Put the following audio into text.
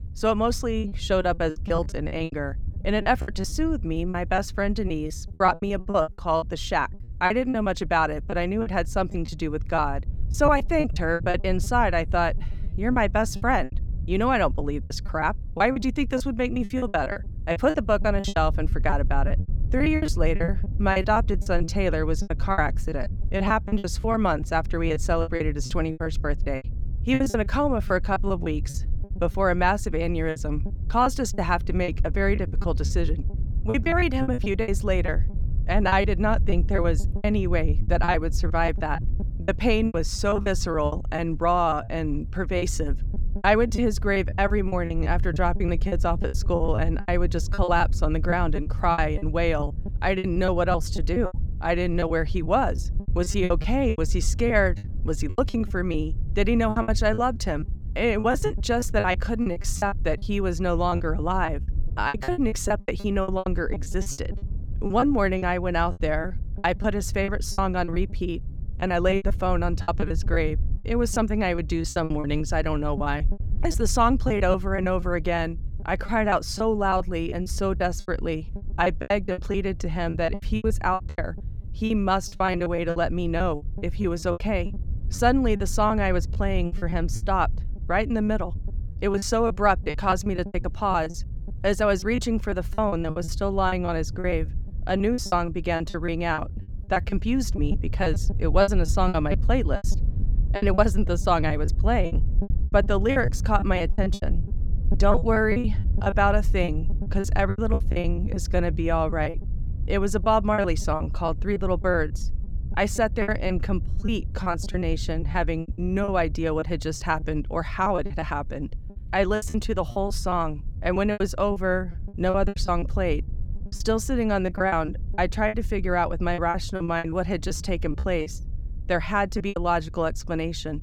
so it mostly showed up as guilt and anger. In an effort to soothe me, my best friend Denise brought me a book called The Shack. I didn't know much about it, but I knew it had something to do with God. So I thanked her, but inside I thought, You're my best friend. You know I don't believe this crap. Why would you think this would make me feel better? I put the book on a shelf and forgot about it. Three years later, my adopted son Taylor was in a car accident. It happened just four months after we had celebrated his 21st birthday. He was in a coma for a couple of weeks before a massive aneurysm. Caused us to have to make a very difficult decision. We buried him a few days later, and I did not think there was any way that I would survive that. The pain was so visceral and raw and pervasive. I went to his grave every morning after dropping the kids off at school, and I would just collapse on the ground and cry and wail. I didn't know what else to do. I didn't know where he was. Was he okay? Was he scared? Was he looking for me? Did he know how much I loved him? It wasn't just that I couldn't accept that he was no longer alive. I couldn't accept that he no longer existed. One morning, I went out there. I put his favorite song on repeat, and I laid the phone on top of his grave. It was something I would do some mornings, I don't know why. As the song played over and over again, I cried out so loudly and so desperately. I begged and pleaded to him that if he was out there, he must find a way to let me know if he was okay. Suddenly, the song I was playing for him stopped. Right in the middle. It was so abrupt it caused me to take a pause. As I was reaching for the phone that was still lying on his grave, a new song began to ring out. That confused me because it wasn't a song on my playlist and it wasn't the song I was playing. But the lyrics caught my attention Don't worry about a thing, cause every little thing is gonna be all right. It was a Bob Marley song called Three Little Birds. I sat there in complete consternation, having no idea what had just happened or how it had happened. I listened to the whole song, and when it was over, no other song played. Still sitting on the ground, I tried to figure out with my rational mind what had just taken place. There had to be a logical explanation.